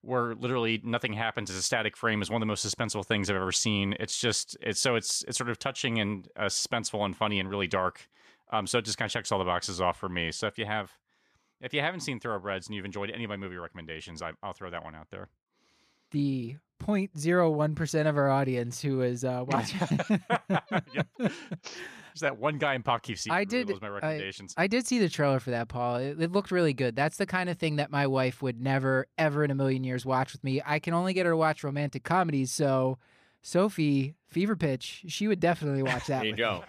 where literally nothing happens is a static frame is one of the most suspenseful things I've ever seen. It's just it's so it's it's sort of touching and uh, suspenseful and funny and really dark. Um, so it just kind of checks all the boxes off for me. So if you have if you haven't seen Thoroughbreds and you've enjoyed any of my movie recommendations, I, I'll throw that one out there. The .01 percent of our audience who is uh, watching, There's yep. that one guy in park keeps I did. Really my recommendations. I, I did see the trailer for that, Paul. It, it looked really good. That's the kind of thing that my wife would never, ever in a million years watch with me. I can only get her to watch romantic comedies. So, Sophie Fever Pitch, she would definitely watch that. You <with